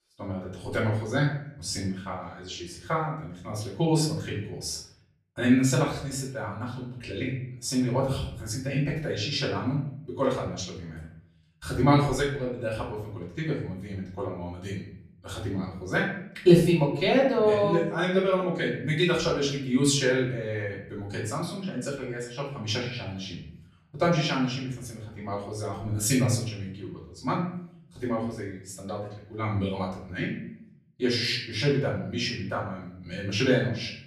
זאת אומרת, אתה חותם על חוזה, עושים לך איזושהי שיחה, אתה נכנס לקורס, מתחיל קורס. אני מנסה להכניס את ה... אנחנו בכללי, מנסים לראות איך אנחנו מכניסים את האימפקט האישי שלנו בכל אחד מהשלבים האלו. החתימה על חוזה קורית בדרך כלל באופן קולקטיבי אנחנו לחתימה על החוזה. לפי מוקד או... אני, אני מדבר על המוקד, נגיד עכשיו יש לי גיוס של אה, במוקד סמסונג שאני צריך לגייס עכשיו חמישה שישה אנשים. אותם שישה אנשים נכנסים לחתימה על חוזה, אנחנו מנסים לעשות שהם יגיעו באותו זמן. חתימה על חוזה היא סטנדרטית לכולם ברמת התנאים. יש, יושב איתם מישהו מטעם משאבי אנוש